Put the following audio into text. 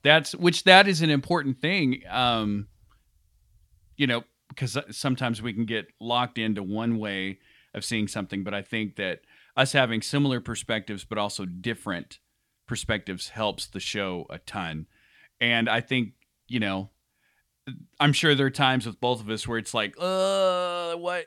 that's which that is an important thing. Um you know, because sometimes we can get locked into one way of seeing something but I think that us having similar perspectives but also different perspectives helps the show a ton and I think you know I'm sure there are times with both of us where it's like uh what